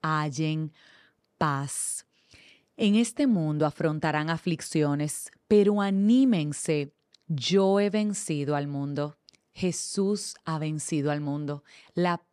hayan paz. En este mundo afrontarán aflicciones, pero anímense: Yo he vencido al mundo. Jesús ha vencido al mundo. La